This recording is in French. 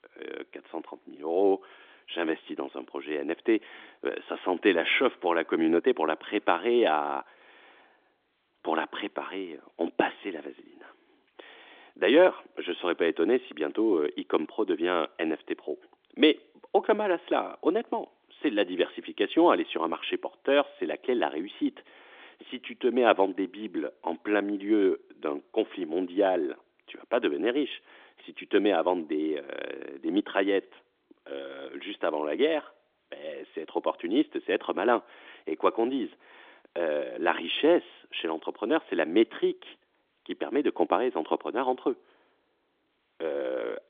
000 euros, j'investis dans un projet NFT. Ça sentait la chauffe pour la communauté, pour la préparer à. Pour la préparer, on passait la vaseline. D'ailleurs, je ne serais pas étonné si bientôt Ecompro devient NFT Pro. Mais aucun mal à cela, honnêtement. C'est de la diversification, aller sur un marché porteur, c'est la clé de la réussite. Si tu te mets à vendre des bibles en plein milieu d'un conflit mondial, tu vas pas devenir riche. Si tu te mets à vendre des, euh, des mitraillettes euh, juste avant la guerre, bah, c'est être opportuniste, c'est être malin. Et quoi qu'on dise, euh, la richesse chez l'entrepreneur, c'est la métrique. Qui permet de comparer les entrepreneurs entre eux.